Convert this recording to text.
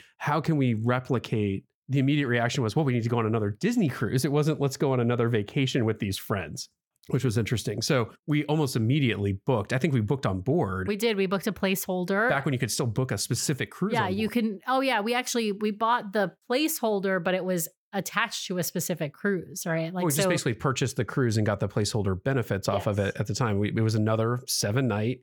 "How can we replicate?" the immediate reaction was well we need to go on another disney cruise it wasn't let's go on another vacation with these friends which was interesting so we almost immediately booked i think we booked on board we did we booked a placeholder back when you could still book a specific cruise yeah on board. you can oh yeah we actually we bought the placeholder but it was Attached to a specific cruise, right? Like, we just so, basically purchased the cruise and got the placeholder benefits off yes. of it at the time. We, it was another seven night